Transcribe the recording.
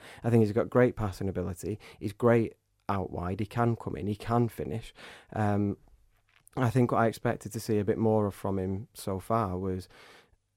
I think he's got great passing ability, he's great out wide, he can come in, he can finish. Um, I think what I expected to see a bit more of from him so far was.